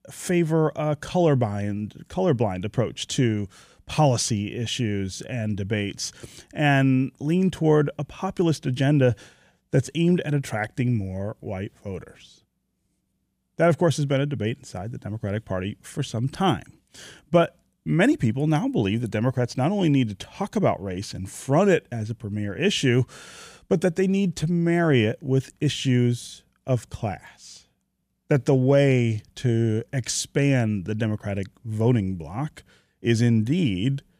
favor a colorblind colorblind approach to policy issues and debates and lean toward a populist agenda that's aimed at attracting more white voters. That, of course, has been a debate inside the Democratic Party for some time. But many people now believe that Democrats not only need to talk about race and front it as a premier issue, but that they need to marry it with issues of class. That the way to expand the Democratic voting bloc is indeed